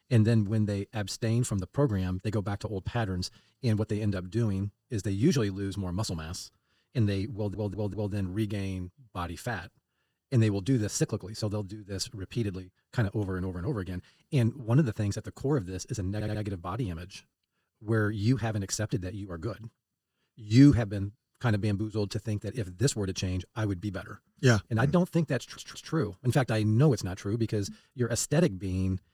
And then when they abstain from the program, they go back to old patterns. And what they end up doing is they usually lose more muscle mass and they will then regain body fat. And they will do this cyclically. So they'll do this repeatedly, kind of over and over and over again. And one of the things at the core of this is a negative body image where you haven't accepted that you are good. You have been. Kind of bamboozled to think that if this were to change, I would be better. Yeah, and I don't think that's true. In fact, I know it's not true because your aesthetic being